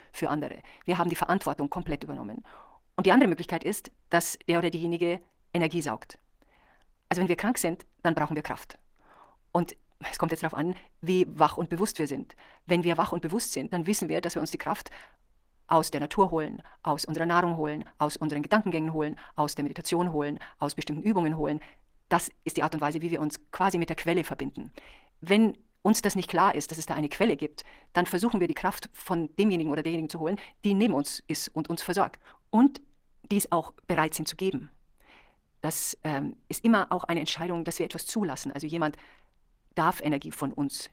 für andere. Wir haben die Verantwortung komplett übernommen. Und die andere Möglichkeit ist, dass der oder diejenige Energie saugt. Also wenn wir krank sind, dann brauchen wir Kraft. Und es kommt jetzt darauf an, wie wach und bewusst wir sind. Wenn wir wach und bewusst sind, dann wissen wir, dass wir uns die Kraft aus der Natur holen, aus unserer Nahrung holen, aus unseren Gedankengängen holen, aus der Meditation holen, aus bestimmten Übungen holen. Das ist die Art und Weise, wie wir uns quasi mit der Quelle verbinden. Wenn uns das nicht klar ist, dass es da eine Quelle gibt, dann versuchen wir die Kraft von demjenigen oder derjenigen zu holen, die neben uns ist und uns versorgt und dies auch bereit sind zu geben. Das ähm, ist immer auch eine Entscheidung, dass wir etwas zulassen. Also jemand darf Energie von uns